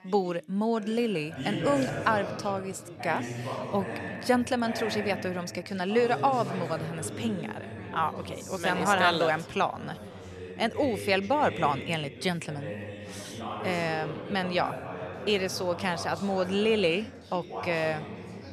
bor Maud Lilly, en Maud. ung arvtagiska. Och Gentlemen tror sig veta hur de ska kunna lura av Maud hennes pengar. ja okay. Och Sen har skullet. han då en plan. En ofelbar plan, enligt Gentlemen. Um, men ja, är det så kanske att Maud Lilly och uh,